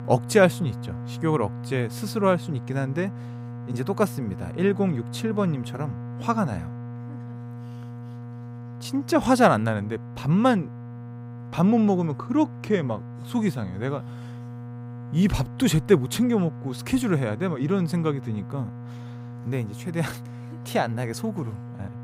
억제할 수는 있죠. 식욕을 억제 스스로 할 수는 있긴 한데 이제 똑같습니다. 1067번님처럼 화가 나요. 진짜 화잘 안 나는데 밥만 밥못 먹으면 그렇게 막 속이 상해. 요 내가 이 밥도 제때 못 챙겨 먹고 스케줄을 해야 돼? 막 이런 생각이 드니까. 근데 이제 최대한 티안 나게 속으로